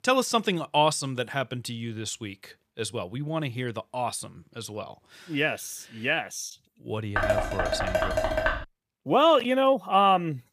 tell us something awesome that happened to you this week as well. We want to hear the awesome as well. Yes. Yes. What do you have for us, Andrew? Well, you know, um